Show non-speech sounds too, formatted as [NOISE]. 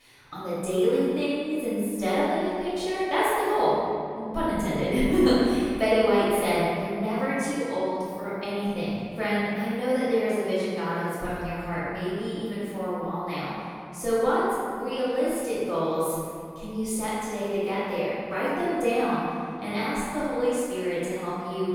on the daily things instead of the big picture? That's the goal, pun intended. [LAUGHS] Betty White said, You're never too old for anything. Friend, I know that there is a vision God has put on your heart, maybe even for a while now. So what realistic goals can you set today to get there? Write them down and ask the Holy Spirit to help you